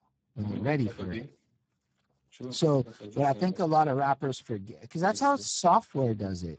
when mm-hmm. they're ready that for it. Sure. So, what I think a lot of rappers forget because that's how software does